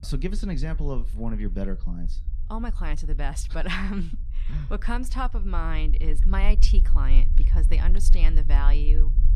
so give us an example of one of your better clients all my clients are the best but um, what comes top of mind is my it client because they understand the value